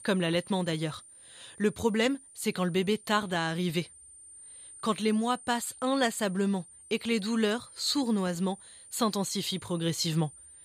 comme l'allaitement d'ailleurs. Le problème, c'est quand le bébé tarde à arriver quand les mois passent inlassablement et que les douleurs, sournoisement, s'intensifient progressivement.